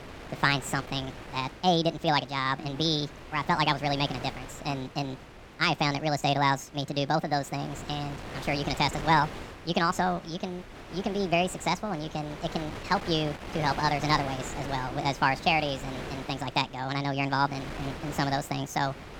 to find something that a didn't feel like a job mm-hmm. and b where i felt like i was really making a difference and and i found that real estate allows me to do both of those things and i'm sure you can attest as well you can also you can you can be very successful and you can it can help you to help others in other ways as well, mm-hmm. as far as charities and, and things like that go, and I know you're involved in, in in some of those things. So,